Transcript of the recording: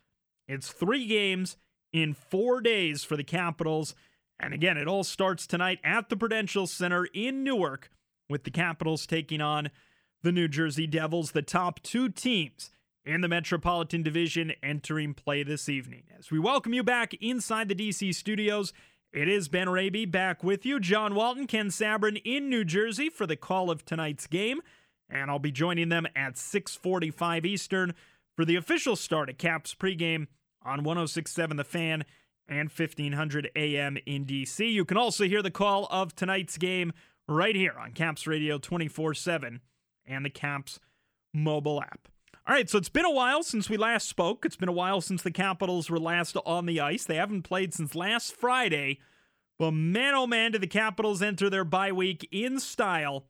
it's three games in four days for the Capitals, and again it all starts tonight at the Prudential Center in Newark. With the Capitals taking on the New Jersey Devils, the top two teams in the Metropolitan Division entering play this evening. As we welcome you back inside the DC studios, it is Ben Raby back with you, John Walton, Ken Sabrin in New Jersey for the call of tonight's game, and I'll be joining them at 6:45 Eastern for the official start of Caps pregame on 106.7 The Fan and 1500 AM in DC. You can also hear the call of tonight's game. Right here on Caps Radio 24 7 and the Caps mobile app. All right, so it's been a while since we last spoke. It's been a while since the Capitals were last on the ice. They haven't played since last Friday, but well, man, oh man, did the Capitals enter their bye week in style